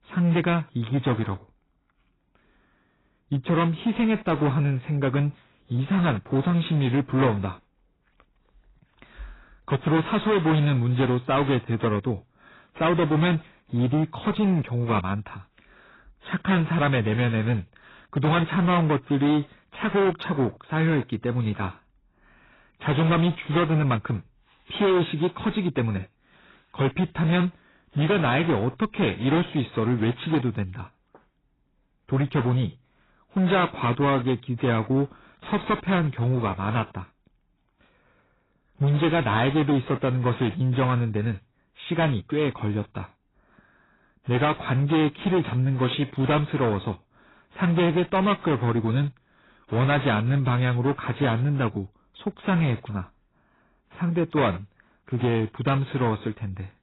상대가 이기적이라고. 이처럼 희생했다고 하는 생각은 이상한 보상 심리를 불러온다. 겉으로 사소해 보이는 문제로 싸우게 되더라도 싸우다 보면 일이 커진 경우가 많다. 착한 사람의 내면에는 그동안 참아온 것들이 차곡차곡 쌓여 있기 때문이다. 자존감이 줄어드는 만큼 피해의식이 커지기 때문에 걸핏하면 네가 나에게 어떻게 이럴 수 있어를 외치게도 된다. 돌이켜보니 혼자 과도하게 기대하고 섭섭해한 경우가 많았다. 문제가 나에게도 있었다는 것을 인정하는 데는 시간이 꽤 걸렸다. 내가 관계의 키를 잡는 것이 부담스러워서 상대에게 떠맡겨 버리고는 원하지 않는 방향으로 가지 않는다고 속상해 했구나. 상대 또한 그게 부담스러웠을 텐데.